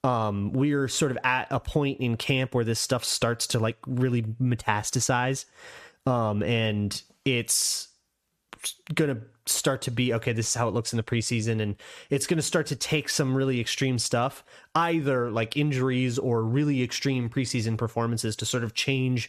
um, we're sort of at a point in camp where this stuff starts to like really metastasize um, and it's gonna start to be okay this is how it looks in the preseason and it's gonna start to take some really extreme stuff either like injuries or really extreme preseason performances to sort of change